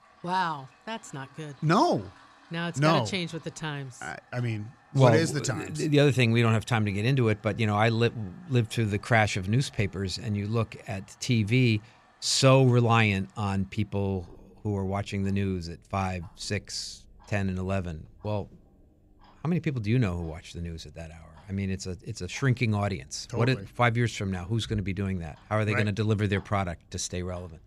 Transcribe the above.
Wow, that's not good. No, Now it's has to no. change with the times. I, I mean, well, what is the times? The other thing we don't have time to get into it, but you know, I li- lived through the crash of newspapers, and you look at TV, so reliant on people who are watching the news at five, 6, 10, and eleven. Well. How many people do you know who watch the news at that hour? I mean, it's a it's a shrinking audience. Totally. What did, five years from now, who's going to be doing that? How are they right. going to deliver their product to stay relevant?